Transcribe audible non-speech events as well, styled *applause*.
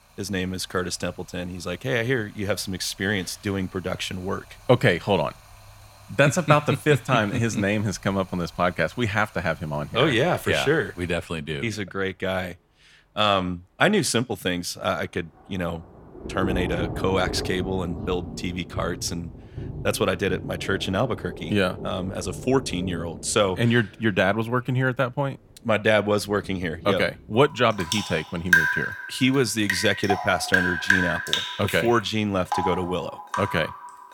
his name is Curtis Templeton. He's like, hey, I hear you have some experience doing production work. Okay, hold on. That's about the *laughs* fifth time his name has come up on this podcast. We have to have him on here. Oh yeah, for yeah, sure. We definitely do. He's a great guy. Um, I knew simple things. I could, you know, terminate a coax cable and build TV carts, and that's what I did at my church in Albuquerque. Yeah. Um, as a fourteen-year-old. So, and your, your dad was working here at that point. My dad was working here. Okay. Yep. What job did he take when he moved here? He was the executive pastor under Gene Apple okay. before Gene left to go to Willow. Okay.